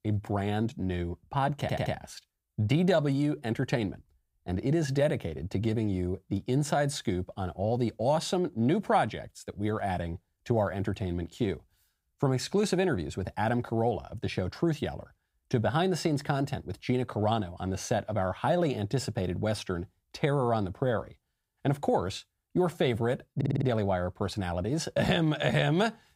a brand new podcast, DW Entertainment, and it is dedicated to giving you the inside scoop on all the awesome new projects that we are adding to our entertainment queue. From exclusive interviews with Adam Carolla of the show Truth Yeller, to behind the scenes content with Gina Carano on the set of our highly anticipated Western Terror on the Prairie. And of course, your favorite Daily Wire personalities, ahem, ahem,